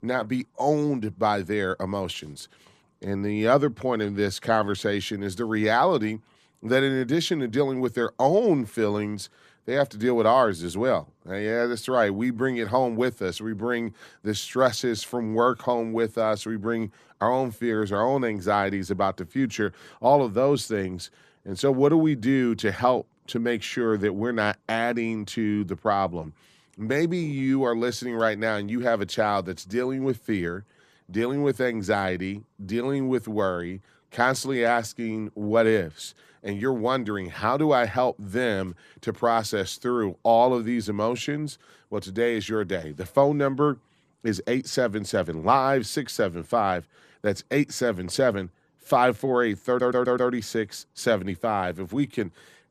not be owned by their emotions? And the other point in this conversation is the reality that in addition to dealing with their own feelings, they have to deal with ours as well. Yeah, that's right. We bring it home with us. We bring the stresses from work home with us. We bring our own fears, our own anxieties about the future, all of those things. And so, what do we do to help to make sure that we're not adding to the problem? Maybe you are listening right now and you have a child that's dealing with fear, dealing with anxiety, dealing with worry, constantly asking what ifs. And you're wondering how do I help them to process through all of these emotions? Well, today is your day. The phone number is 877 Live 675. That's 877 548 3675. If we can